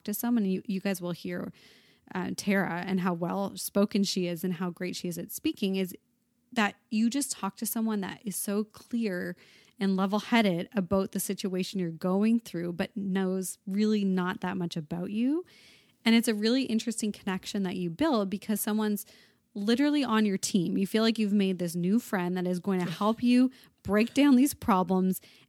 to someone, you you guys will hear. Uh, Tara and how well spoken she is, and how great she is at speaking, is that you just talk to someone that is so clear and level headed about the situation you're going through, but knows really not that much about you. And it's a really interesting connection that you build because someone's literally on your team. You feel like you've made this new friend that is going to help you break down these problems,